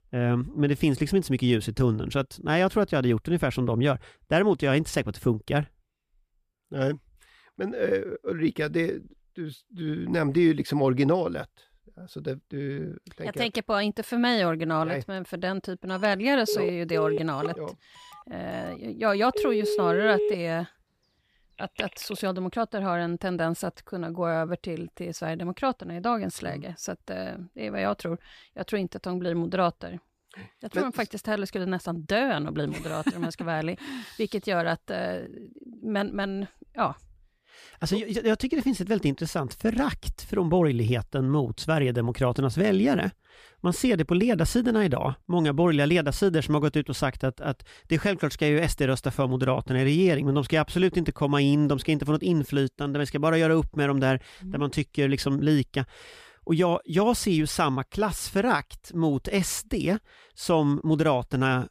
Men det finns liksom inte så mycket ljus i tunneln, så att, nej, jag tror att jag hade gjort ungefär som de gör. Däremot jag är jag inte säker på att det funkar. Nej, men uh, Ulrika, det, du, du nämnde ju liksom originalet. Alltså det, du... Tänker jag, jag tänker på, inte för mig originalet, nej. men för den typen av väljare så ja. är ju det originalet. Ja. Uh, ja, jag tror ju snarare att det är... Att, att socialdemokrater har en tendens att kunna gå över till, till Sverigedemokraterna i dagens läge. Mm. Så att, uh, det är vad jag tror. Jag tror inte att de blir Moderater. Mm. Jag tror mm. de faktiskt heller skulle nästan dö och att bli Moderater om jag ska vara ärlig. Vilket gör att, uh, men, men ja. Alltså jag, jag tycker det finns ett väldigt intressant förakt från borgerligheten mot Sverigedemokraternas väljare. Man ser det på ledarsidorna idag, många borgerliga ledarsidor som har gått ut och sagt att, att det självklart ska ju SD rösta för Moderaterna i regering men de ska absolut inte komma in, de ska inte få något inflytande, de ska bara göra upp med dem där där man tycker liksom lika. Och jag, jag ser ju samma klassförakt mot SD som moderaterna,